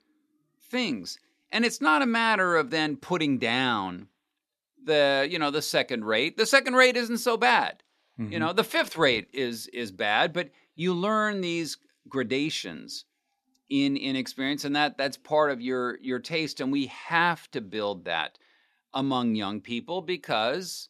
things and it's not a matter of then putting down the you know the second rate the second rate isn't so bad mm-hmm. you know the fifth rate is is bad but you learn these gradations in inexperience, and that that's part of your your taste, and we have to build that among young people because